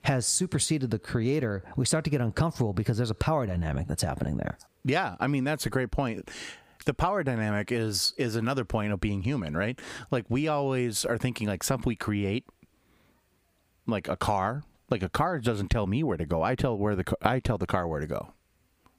has superseded the creator, we start to get uncomfortable because there's a power dynamic that's happening there. Yeah, I mean that's a great point. The power dynamic is is another point of being human, right? Like we always are thinking like something we create like a car, like a car doesn't tell me where to go. I tell where the I tell the car where to go.